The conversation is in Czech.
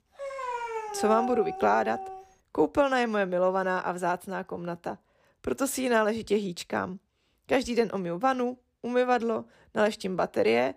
Co vám budu vykládat? Koupelna je moje milovaná a vzácná komnata, proto si ji náležitě hýčkám. Každý den omiju vanu, umyvadlo, naleštím baterie